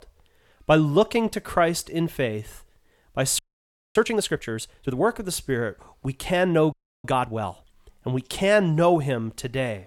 by looking to christ in faith by searching the scriptures through the work of the spirit we can know god well and we can know him today.